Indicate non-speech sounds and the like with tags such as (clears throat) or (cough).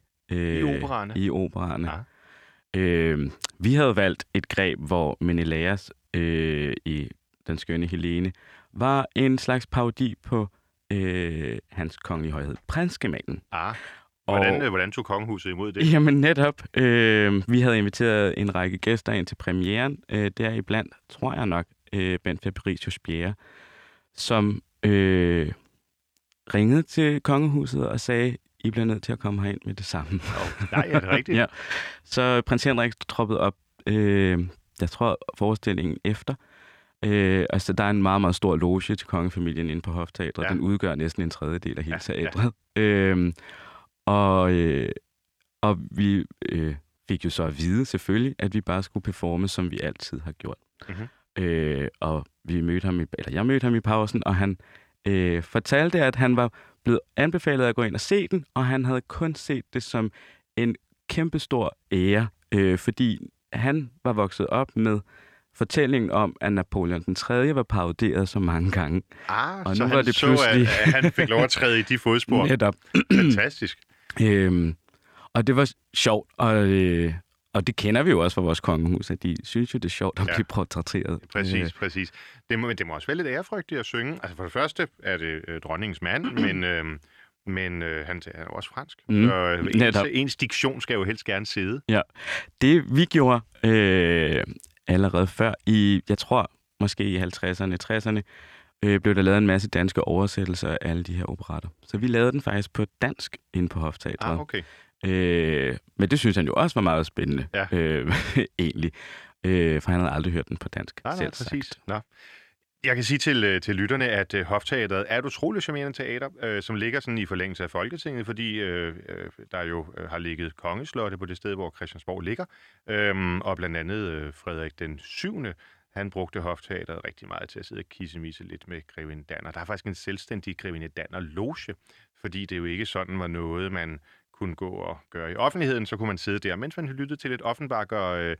I opererne. I opererne. Ja. Øh, vi havde valgt et greb, hvor Menelaos øh, i den skønne Helene, var en slags parodi på øh, hans kongelige højhed, prinsgemalen. Ah, hvordan, og, hvordan tog kongehuset imod det? Jamen netop. Øh, vi havde inviteret en række gæster ind til premieren. Det er blandt tror jeg nok, Ben Perisius Bjerre, som øh, ringede til kongehuset og sagde, I bliver nødt til at komme ind med det samme. Oh, nej, ja, det er rigtigt. (laughs) ja. Så prins Henrik troppede op, øh, jeg tror forestillingen efter, Øh, altså der er en meget, meget stor loge til kongefamilien inde på Hofteateret. Ja. Den udgør næsten en tredjedel af hele teateret. Ja, ja. øh, og, øh, og vi øh, fik jo så at vide selvfølgelig, at vi bare skulle performe, som vi altid har gjort. Mm-hmm. Øh, og vi mødte ham i, eller jeg mødte ham i pausen, og han øh, fortalte, at han var blevet anbefalet at gå ind og se den, og han havde kun set det som en kæmpe stor ære, øh, fordi han var vokset op med... Fortælling om, at Napoleon den 3. var paroderet så mange gange. Ah, og så nu er det pludselig, så, at, at han fik lov at træde i de fodspor. Fantastisk. (clears throat) øhm, og det var sjovt, og, og det kender vi jo også fra vores kongehus, at de synes, jo, det er sjovt at ja. blive portrætteret. Præcis, præcis. Det må, det må også være lidt ærefrygtigt frygtigt at synge. Altså for det første er det uh, dronningens mand, (clears throat) men, uh, men uh, han, han er jo også fransk. Så mm, og ens en diktion skal jo helst gerne sidde. Ja. Det vi gjorde. Uh, Allerede før, i, jeg tror måske i 50'erne, 60'erne, øh, blev der lavet en masse danske oversættelser af alle de her operater. Så vi lavede den faktisk på dansk inde på hoftateret. Ah, okay. Øh, men det synes han jo også var meget spændende, ja. øh, (laughs) egentlig. Øh, for han havde aldrig hørt den på dansk nej, nej, selv nej, præcis. Jeg kan sige til, til, lytterne, at Hofteateret er et utroligt charmerende teater, øh, som ligger sådan i forlængelse af Folketinget, fordi øh, der jo har ligget Kongeslotte på det sted, hvor Christiansborg ligger. Øhm, og blandt andet øh, Frederik den 7. Han brugte Hofteateret rigtig meget til at sidde og, og vise lidt med Grevin Danner. Der er faktisk en selvstændig Grevin Danner-loge, fordi det jo ikke sådan var noget, man kunne gå og gøre i offentligheden, så kunne man sidde der, mens man har lyttet til et Offenbacher og